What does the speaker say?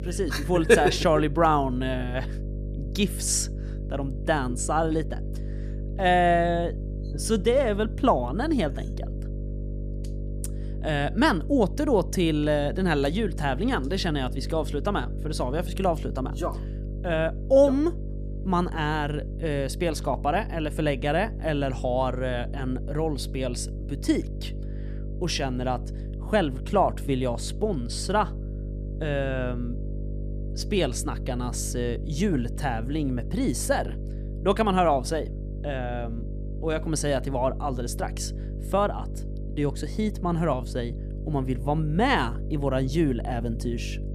precis. Vi får lite så här Charlie Brown-gifs. Äh, där de dansar lite. Äh, så det är väl planen helt enkelt. Äh, men åter då till äh, den här jultävlingen. Det känner jag att vi ska avsluta med. För det sa vi att vi skulle avsluta med. Ja. Äh, om ja. man är äh, spelskapare eller förläggare eller har äh, en rollspelsbutik och känner att Självklart vill jag sponsra eh, spelsnackarnas eh, jultävling med priser. Då kan man höra av sig. Eh, och jag kommer säga att det var alldeles strax. För att det är också hit man hör av sig om man vill vara med i våran